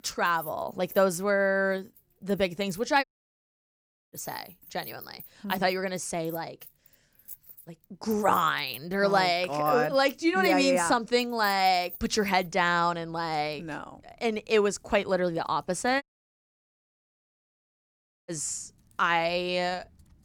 travel. Like, those were the big things, which I to say genuinely. Mm-hmm. I thought you were going to say, like, like grind or oh like, like do you know yeah, what I mean? Yeah, yeah. Something like put your head down and like, no, and it was quite literally the opposite. because I